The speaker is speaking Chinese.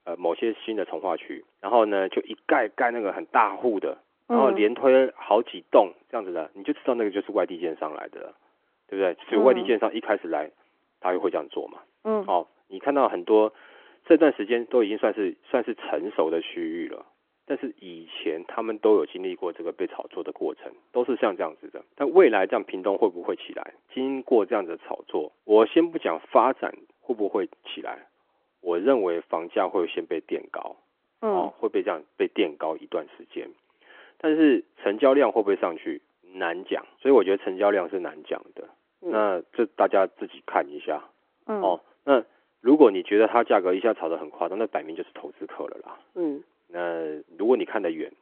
呃某些新的从化区，然后呢就一盖盖那个很大户的，然后连推好几栋这样子的、嗯，你就知道那个就是外地建商来的了，对不对？只有外地建商一开始来，嗯、他就会这样做嘛。嗯，好、哦，你看到很多这段时间都已经算是算是成熟的区域了，但是以前他们都有经历过这个被炒作的过程，都是像这样子的。但未来这样平东会不会起来？经过这样子的炒作，我先不讲发展会不会起来。我认为房价会先被垫高、嗯，哦，会被这样被垫高一段时间，但是成交量会不会上去难讲，所以我觉得成交量是难讲的、嗯，那就大家自己看一下，嗯、哦，那如果你觉得它价格一下炒得很夸张，那摆明就是投资客了啦，嗯，那如果你看得远